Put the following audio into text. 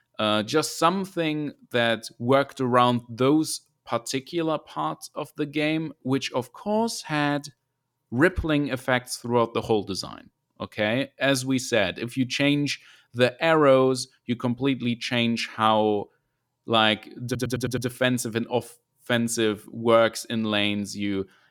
uh, just something that worked around those particular parts of the game, which of course had rippling effects throughout the whole design. Okay, as we said, if you change the arrows, you completely change how, like, defensive and off. Offensive works in lanes, you